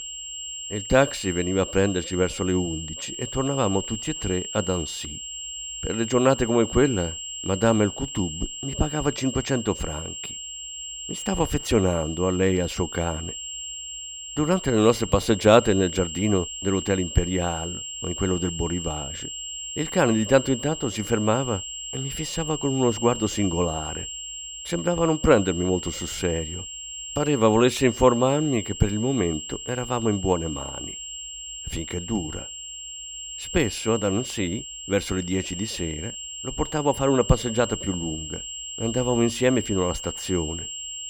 Il taxi veniva a prenderci verso le 11 e tornavamo tutti e tre ad Annecy. Per le giornate, come quella, Madame El Coutube mi pagava 500 franchi. Mi stavo affezionando a lei e al suo cane. Durante le nostre passeggiate nel giardino dell'Hotel Imperial o in quello del Borivage, il cane di tanto in tanto si fermava e mi fissava con uno sguardo singolare. Sembrava non prendermi molto sul serio. Pareva volesse informarmi che per il momento eravamo in buone mani, finché dura. Spesso ad Annecy, verso le dieci di sera, lo portavo a fare una passeggiata più lunga. Andavamo insieme fino alla stazione.